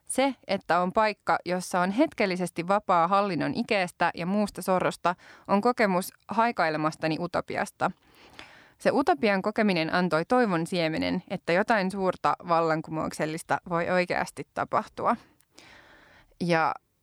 Se, että on paikka, jossa on hetkellisesti vapaa hallinnon ikeestä ja muusta sorrosta, on kokemus haikailemastani utopiasta. Se utopian kokeminen antoi toivon siemenen, että jotain suurta vallankumouksellista voi oikeasti tapahtua. Ja